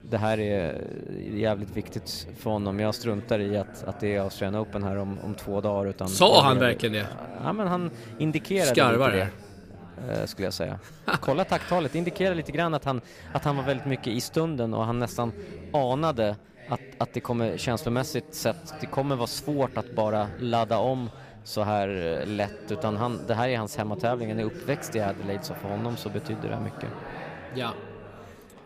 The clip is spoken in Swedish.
Det här är jävligt viktigt för honom Jag struntar i att, att det är Australian Open här om, om två dagar Sa ja, han verkligen det? Ja, ja. ja men han indikerade skarvar. det Skarvare uh, Skulle jag säga Kolla takttalet indikerar lite grann att han, att han var väldigt mycket i stunden och han nästan anade att, att det kommer känslomässigt sett Det kommer vara svårt att bara ladda om så här lätt utan han, det här är hans hemmatävling, han är uppväxt i Adelaide så för honom så betyder det mycket Ja